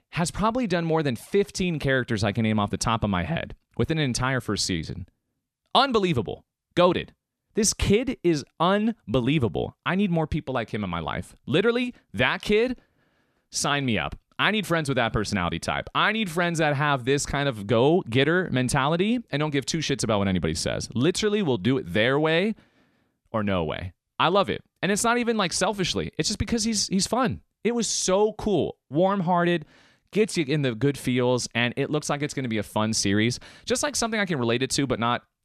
has probably done more than 15 characters I can name off the top of my head within an entire first season. Unbelievable. Goaded. This kid is unbelievable. I need more people like him in my life. Literally, that kid, sign me up. I need friends with that personality type. I need friends that have this kind of go getter mentality and don't give two shits about what anybody says. Literally, we'll do it their way or no way. I love it. And it's not even like selfishly. It's just because he's he's fun. It was so cool, warm hearted, gets you in the good feels, and it looks like it's gonna be a fun series. Just like something I can relate it to, but not.